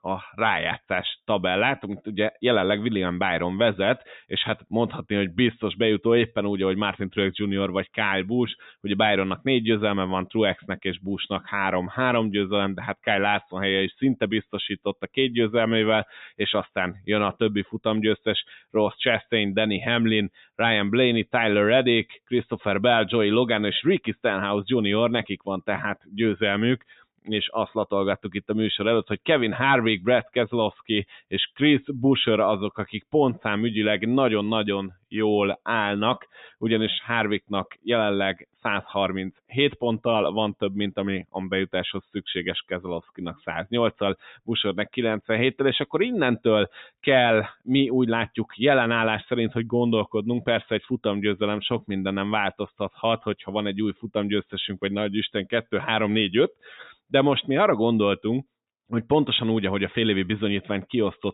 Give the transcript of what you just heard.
a rájátszás tabellát, amit ugye jelenleg William Byron vezet, és hát mondhatni, hogy biztos bejutó éppen úgy, ahogy Martin Truex Jr. vagy Kyle Busch, hogy a Byronnak négy győzelme van, Truexnek és Buschnak három-három győzelme, de hát Kyle Larson helye is szinte biztosította két győzelmével, és aztán jön a többi futamgyőztes Ross Chastain, Denny Hamlin, Ryan Blaney, Tyler Reddick, Christopher Bell, Joey Logan és Ricky Stenhouse Jr. nekik van tehát győzelmük, és azt latolgattuk itt a műsor előtt, hogy Kevin Harvick, Brad Keselowski és Chris Busher azok, akik pontszám ügyileg nagyon-nagyon jól állnak, ugyanis Hárviknak jelenleg 137 ponttal van több, mint ami a mi bejutáshoz szükséges Kezolovszkinak 108-al, Busornek 97-tel, és akkor innentől kell, mi úgy látjuk jelen állás szerint, hogy gondolkodnunk, persze egy futamgyőzelem sok minden nem változtathat, hogyha van egy új futamgyőztesünk, vagy nagy isten 2-3-4-5, de most mi arra gondoltunk, hogy pontosan úgy, ahogy a fél évi bizonyítványt